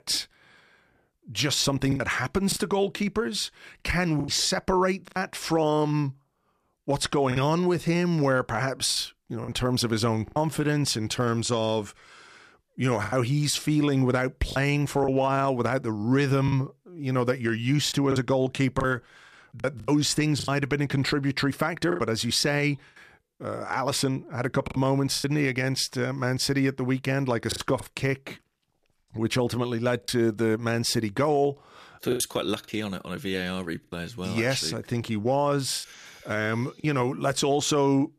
just something that happens to goalkeepers? Can we separate that from what's going on with him, where perhaps, you know, in terms of his own confidence, in terms of, you know, how he's feeling without playing for a while, without the rhythm, you know, that you're used to as a goalkeeper, that those things might have been a contributory factor? But as you say, uh, Allison had a couple of moments, didn't he, against uh, Man City at the weekend, like a scuff kick, which ultimately led to the Man City goal. I so Thought he was quite lucky on it on a VAR replay as well. Yes, actually. I think he was. Um, you know, let's also